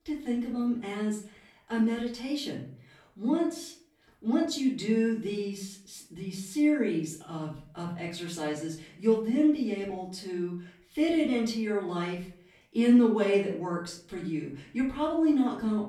to think of them as a meditation once once you do these these series of of exercises you'll then be able to fit it into your life in the way that works for you you're probably not go-